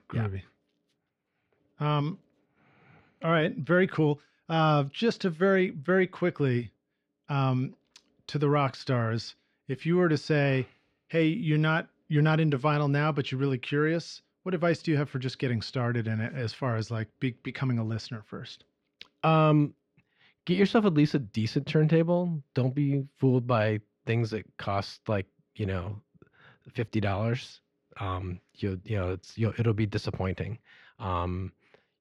Gravy. Yeah. Um. All right. Very cool. Uh, just to very, very quickly, um, to the rock stars. If you were to say, "Hey, you're not you're not into vinyl now, but you're really curious. What advice do you have for just getting started in it? As far as like be, becoming a listener first? Um, get yourself at least a decent turntable. Don't be fooled by things that cost like, you know, $50, um, you, you know, it's, you know, it'll be disappointing. Um,